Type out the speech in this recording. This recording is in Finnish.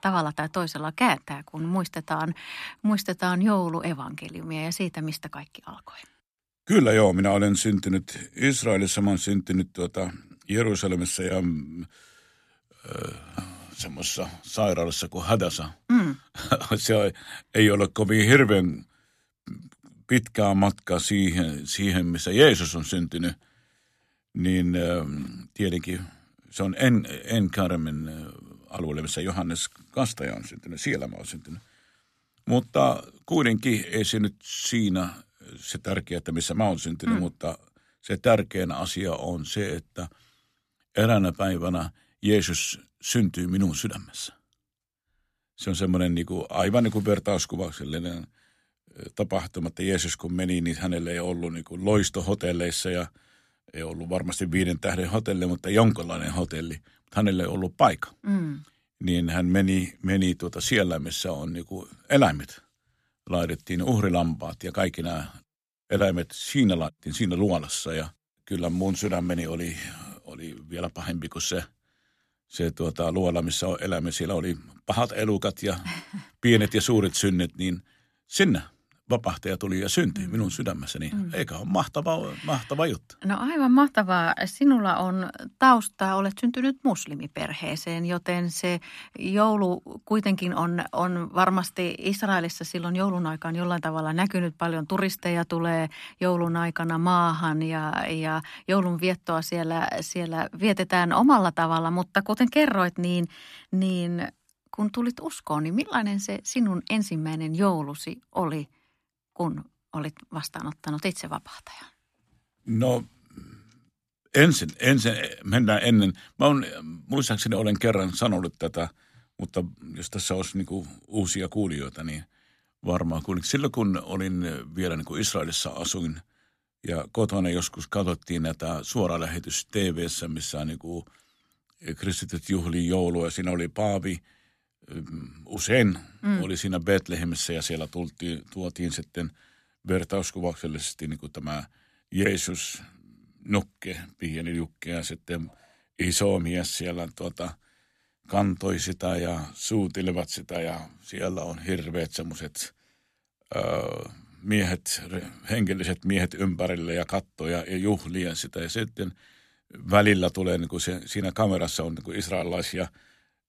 tavalla tai toisella kääntää, kun muistetaan muistetaan joulu-evankeliumia ja siitä, mistä kaikki alkoi. Kyllä, joo. Minä olen syntynyt Israelissa, Mä olen syntynyt tuota Jerusalemissa ja semmoisessa sairaalassa kuin Hadassa. Mm. Se ei ole kovin hirveän pitkää matkaa siihen, siihen missä Jeesus on syntynyt niin tietenkin se on en, en alueella, missä Johannes Kastaja on syntynyt, siellä mä oon syntynyt. Mutta kuitenkin ei se nyt siinä se tärkeä, että missä mä oon syntynyt, mm. mutta se tärkein asia on se, että eräänä päivänä Jeesus syntyy minun sydämessä. Se on semmoinen niin kuin, aivan niin vertauskuvauksellinen tapahtuma, että Jeesus kun meni, niin hänelle ei ollut niin kuin, loisto loistohotelleissa ei ollut varmasti viiden tähden hotelli, mutta jonkinlainen hotelli. Mutta hänelle ei ollut paikka. Mm. Niin hän meni, meni tuota siellä, missä on niinku eläimet. Laidettiin uhrilampaat ja kaikki nämä eläimet siinä laittiin, siinä luolassa. Ja kyllä mun sydämeni oli, oli vielä pahempi kuin se, se tuota luola, missä on eläimet. Siellä oli pahat elukat ja pienet ja suuret synnet, niin sinne. Vapahtaja tuli ja syntyi minun sydämessäni. Eikö ole mahtava, mahtava juttu? No aivan mahtavaa. Sinulla on taustaa, olet syntynyt muslimiperheeseen, joten se joulu kuitenkin on, on varmasti Israelissa silloin joulun aikaan jollain tavalla näkynyt. Paljon turisteja tulee joulun aikana maahan ja, ja joulun viettoa siellä, siellä vietetään omalla tavalla. Mutta kuten kerroit, niin, niin kun tulit uskoon, niin millainen se sinun ensimmäinen joulusi oli? kun olit vastaanottanut itse vapahtajan. No ensin, ensin, mennään ennen. Mä olen, muistaakseni olen kerran sanonut tätä, mutta jos tässä olisi niin kuin uusia kuulijoita, niin varmaan. Kun silloin kun olin vielä niin kuin Israelissa asuin ja kotona joskus katsottiin näitä suora lähetys TV:ssä missä on niin kuin kristityt joulu, ja siinä oli paavi usein. Mm. oli siinä Betlehemissä ja siellä tultiin, tuotiin sitten vertauskuvauksellisesti niin tämä Jeesus nukke, pieni jukke, ja sitten iso mies siellä tuota, kantoi sitä ja suutilevat sitä ja siellä on hirveät semmoiset öö, miehet, henkilöiset miehet ympärillä, ja kattoja ja juhlia sitä ja sitten välillä tulee niin kuin se, siinä kamerassa on niin kuin